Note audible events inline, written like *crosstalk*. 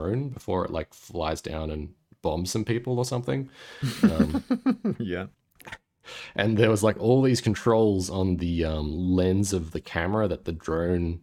before it like flies down and. Bomb some people or something, um, *laughs* yeah. And there was like all these controls on the um, lens of the camera that the drone